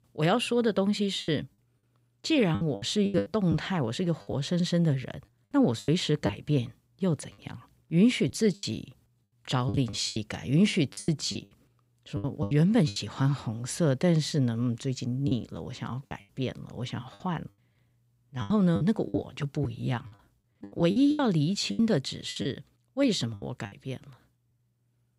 我要说的东西是，既然我是一个动态，我是一个活生生的人，那我随时改变又怎样？允许自己。朝令夕改，允许自己说：“我原本喜欢红色，但是呢，最近腻了，我想要改变了，我想要换了。”然后呢，那个我就不一样了。那唯一要厘清的，只是为什么我改变了